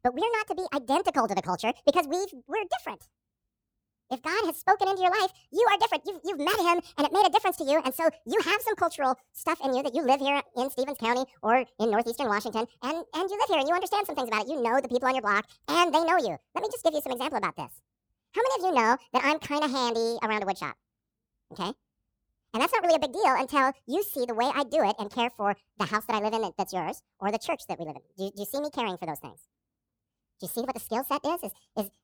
but we're not to be identical to the culture because we've we're different. If God has spoken into your life, you are different. You've you've met him and it made a difference to you. And so you have some cultural stuff in you that you live here in Stevens County or in northeastern Washington, and, and you live here and you understand some things about it. You know the people on your block. And they know you. Let me just give you some example about this. How many of you know that I'm kind of handy around a wood shop? Okay? And that's not really a big deal until you see the way I do it and care for the house that I live in that, that's yours or the church that we live in. Do you do you see me caring for those things? Do you see what the skill set is? Is is